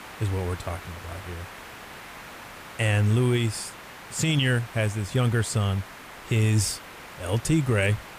is what we're talking about here. And Louis Senior has this younger son, his L T Gray.